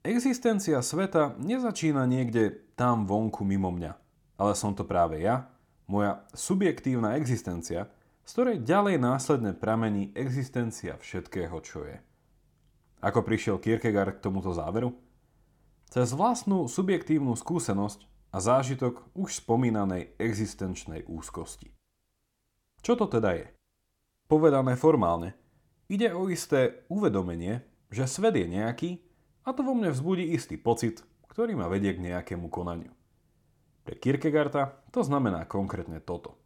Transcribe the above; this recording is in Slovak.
Existencia sveta nezačína niekde tam vonku mimo mňa, ale som to práve ja, moja subjektívna existencia, z ktorej ďalej následne pramení existencia všetkého, čo je. Ako prišiel Kierkegaard k tomuto záveru? Cez vlastnú subjektívnu skúsenosť a zážitok už spomínanej existenčnej úzkosti. Čo to teda je? Povedané formálne, ide o isté uvedomenie, že svet je nejaký a to vo mne vzbudí istý pocit, ktorý ma vedie k nejakému konaniu. Pre Kierkegaarda to znamená konkrétne toto.